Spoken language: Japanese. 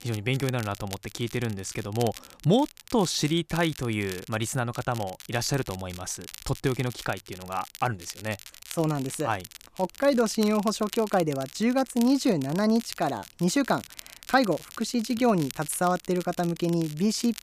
常に勉強になるなと思って聞いてるんですけども、もっと知りたいというリスナーの方もいらっしゃると思います。とっておきの機会っていうのがあるんですよね。そうなんです。北海道信用保障協会では、10月27日から2週間、介護・福祉事業に携わっている方向けに、